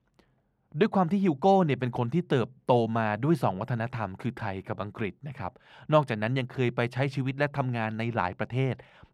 ด้วยความที่ฮิวโก้เนี่ยเป็นคนที่เติบโตมาด้วยสองวัฒนธรรมคือไทยกับอังกฤษนะครับนอกจากนั้นยังเคยไปใช้ชีวิตและทํางานในหลายประเทศ